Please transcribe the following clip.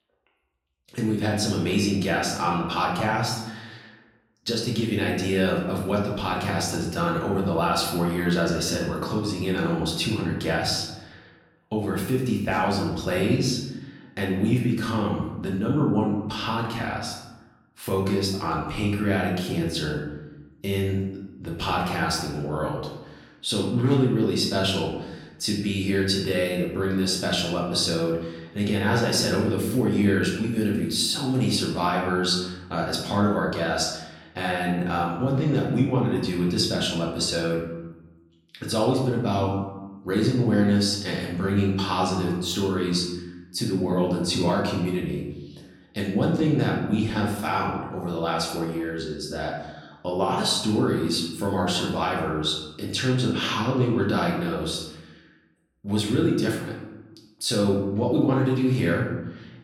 And we've had some amazing guests on the podcast. Just to give you an idea of, of what the podcast has done over the last four years, as I said, we're closing in on almost 200 guests, over 50,000 plays, and we've become the number one podcast focused on pancreatic cancer in the podcasting world. So, really, really special to be here today to bring this special episode. And again, as I said, over the four years, we've interviewed so many survivors uh, as part of our guests. And um, one thing that we wanted to do with this special episode, it's always been about raising awareness and bringing positive stories to the world and to our community. And one thing that we have found over the last four years is that a lot of stories from our survivors in terms of how they were diagnosed was really different. So what we wanted to do here